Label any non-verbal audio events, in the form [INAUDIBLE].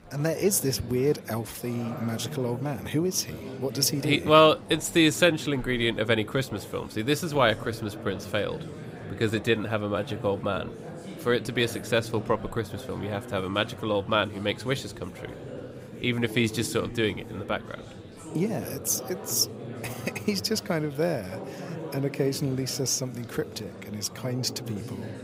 and there is this weird elfy magical old man. Who is he? What does he do? He, well, it's the essential ingredient of any Christmas film. See, this is why a Christmas Prince failed, because it didn't have a magic old man. For it to be a successful proper Christmas film, you have to have a magical old man who makes wishes come true, even if he's just sort of doing it in the background. Yeah, it's it's [LAUGHS] he's just kind of there, and occasionally says something cryptic and is kind to people.